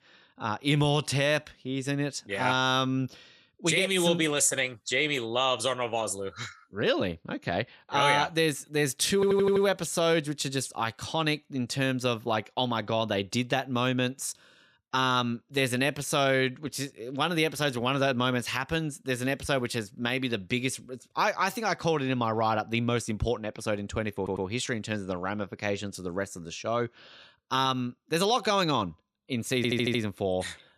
uh, Immortep. He's in it. Yeah. Um, Jamie some- will be listening. Jamie loves Arnold Oslo. Really, okay, oh uh, there's there's two episodes which are just iconic in terms of like, oh my God, they did that moments. um there's an episode which is one of the episodes where one of those moments happens. there's an episode which is maybe the biggest i I think I called it in my write up the most important episode in twenty four history in terms of the ramifications of the rest of the show. um, there's a lot going on in season four